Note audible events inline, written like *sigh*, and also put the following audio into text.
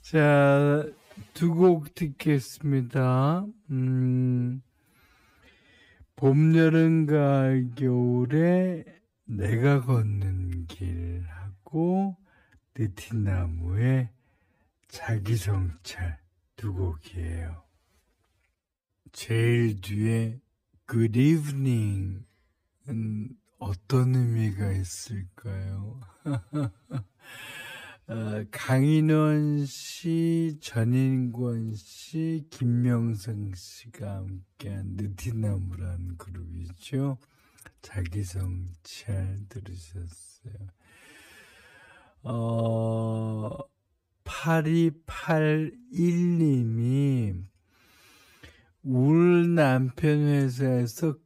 자, 두곡 듣겠습니다. 음, 봄, 여름, 가을, 겨울에 내가 걷는 길 하고, 느티나무에 자기정찰 두 곡이에요. 제일 뒤에 Good evening. 은 어떤 의미가 있을까요? *laughs* 강인원 씨, 전인권 씨, 김명성 씨가 함께한 느티나무라는 그룹이죠. 자기 성찰 들으셨어요. 어, 881님이 올 남편 회사에서